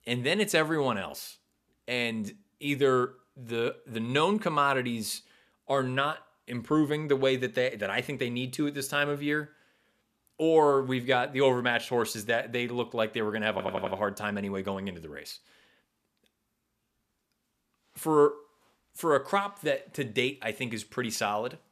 And then it's everyone else. And either the the known commodities are not improving the way that they that I think they need to at this time of year. Or we've got the overmatched horses that they look like they were going to have a hard time anyway going into the race. For for a crop that to date I think is pretty solid